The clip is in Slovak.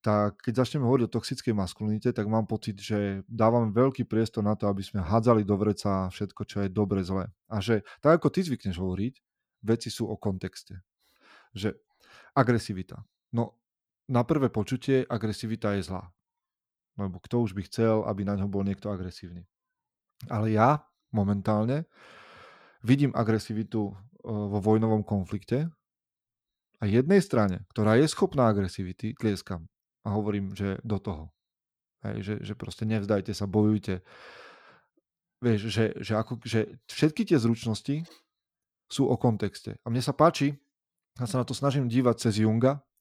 tak keď začneme hovoriť o toxickej maskulinite, tak mám pocit, že dávam veľký priestor na to, aby sme hádzali do vreca všetko, čo je dobre, zlé. A že tak, ako ty zvykneš hovoriť, veci sú o kontexte. Že agresivita. No, na prvé počutie agresivita je zlá. Lebo kto už by chcel, aby na ňo bol niekto agresívny. Ale ja momentálne vidím agresivitu vo vojnovom konflikte a jednej strane, ktorá je schopná agresivity, tlieskam a hovorím, že do toho. Hej, že, že proste nevzdajte sa, bojujte. Vieš, že, že ako, že všetky tie zručnosti sú o kontexte. A mne sa páči, ja sa na to snažím dívať cez Junga